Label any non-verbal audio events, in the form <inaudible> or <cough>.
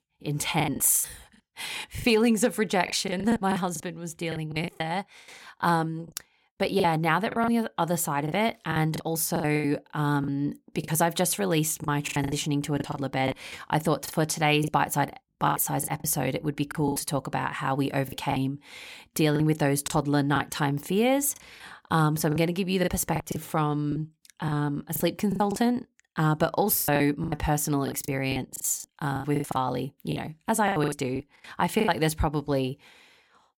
intense <laughs> feelings of rejection that my husband was dealing with there. Um, but yeah, now that we're on the other side of it, and also um, because I've just released my transitioning to a toddler bed, I thought for today's bite-side bite-sized episode, it would be cool to talk about how we overcame dealing with those toddler nighttime fears. Um, so i'm going to give you the perspective from um, a sleep consultant, uh, but also my personal experience uh, with farley, you know, as i always do. i feel like there's probably